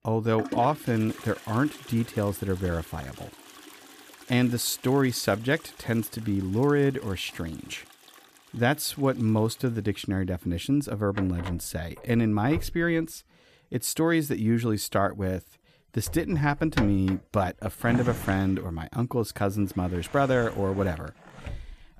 although often there aren't details that are verifiable. And the story subject tends to be lurid or strange. That's what most of the dictionary definitions of urban legends say. And in my experience, it's stories that usually start with this didn't happen to me, but a friend of a friend or my uncle's cousin's mother's brother or whatever.